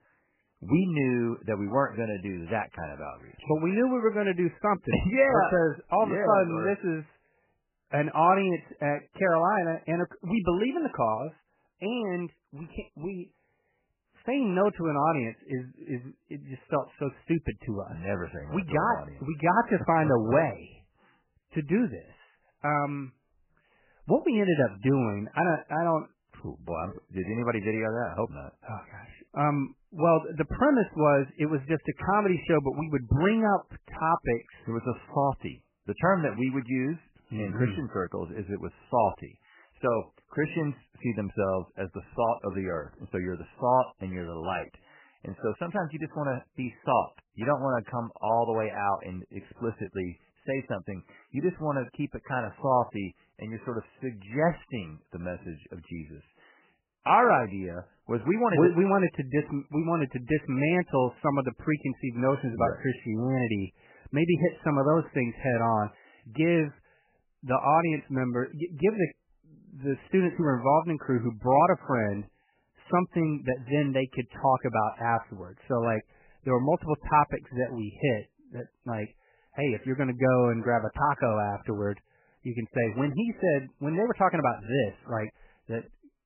we knew that we weren't going to do that kind of outreach. But we knew we were going to do something. yeah, because all of yeah, a sudden, or- this is an audience at Carolina, and we believe in the cause, and we can't we. Saying no to an audience is, is, it just felt so stupid to us. Never say no we to got, an audience. we got to find a way to do this. Um, what we ended up doing, I don't, I don't. Ooh, boy, I'm, did anybody video that? I hope not. Oh, gosh. Um, well, the premise was it was just a comedy show, but we would bring up topics. It was a salty. The term that we would use in mm-hmm. Christian circles is it was salty. So Christians see themselves as the salt of the earth. And so you're the salt and you're the light. And so sometimes you just want to be salt. You don't want to come all the way out and explicitly say something. You just want to keep it kind of salty and you're sort of suggesting the message of Jesus. Our idea was we wanted we, to we wanted to, dis, we wanted to dismantle some of the preconceived notions about right. Christianity. Maybe hit some of those things head on. Give the audience member, give the the students who were involved in crew who brought a friend something that then they could talk about afterwards. So like there were multiple topics that we hit that like hey if you're going to go and grab a taco afterward you can say when he said when they were talking about this like that.